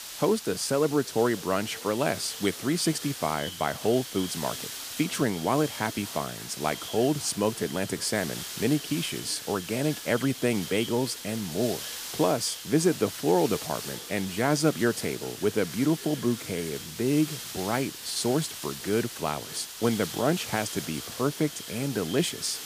Host a celebratory brunch for less with 365 by Whole Foods Market. Featuring wallet happy finds like cold smoked Atlantic salmon, mini quiches, organic everything bagels, and more. Plus, visit the floral department and jazz up your table with a beautiful bouquet of big, bright, sourced for good flowers. When the brunch has to be perfect and delicious,